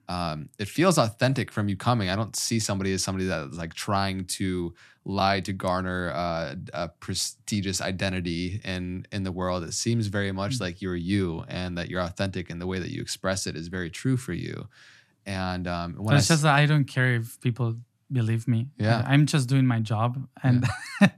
it feels authentic from you coming i don't see somebody as somebody that's like trying to lie to garner uh, a prestigious identity in in the world it seems very much mm-hmm. like you're you and that you're authentic and the way that you express it is very true for you and um, when it's I just s- that i don't care if people believe me yeah i'm just doing my job and